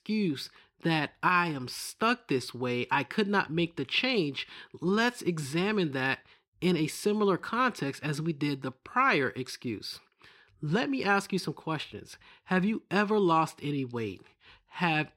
that I am stuck this way, I could not make the change, let's examine that. In a similar context as we did the prior excuse, let me ask you some questions. Have you ever lost any weight? Have